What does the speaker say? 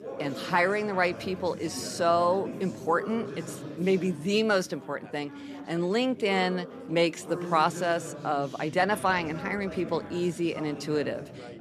And hiring the right people is so important. It's maybe the most important thing. And LinkedIn makes the process of identifying and hiring people easy and intuitive.